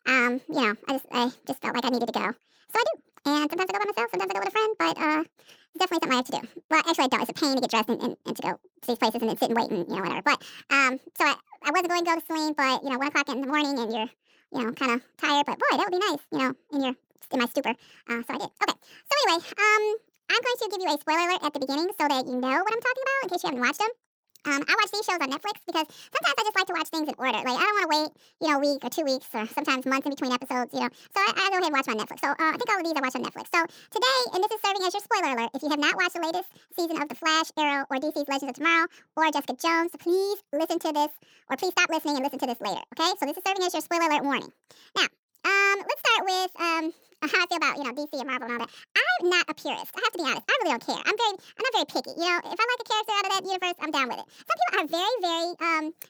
Um, you know I just I just felt like I needed to go, so I do, and sometimes I go by myself, sometimes I go with a friend, but uh, it's definitely something I like to do well actually i don't it's a pain to get dressed and and and to go to these places and then sit and wait, and you know whatever but um, so i I wasn't going to go to sleep, but you know one o'clock in the morning and you're you know kind of tired, but boy, that would be nice, you know in your in my stupor. Uh, so I did. Okay. So, anyway, um, I'm going to give you a spoiler alert at the beginning so that you know what I'm talking about in case you haven't watched them. Um, I watch these shows on Netflix because sometimes I just like to watch things in order. Like, I don't want to wait. You know, a week or two weeks or sometimes months in between episodes. You know, so I, I go ahead and watch my Netflix. So uh, I think all of these I watch on Netflix. So today, and this is serving as your spoiler alert. If you have not watched the latest season of The Flash, Arrow, or DC's Legends of Tomorrow, or Jessica Jones, please listen to this, or please stop listening and listen to this later. Okay, so this is serving as your spoiler alert warning. Now um let's start with um how i feel about you know dc and marvel and all that i'm not a purist i have to be honest i really don't care i'm very i'm not very picky you know if i like a character out of that universe i'm down with it some people are very very um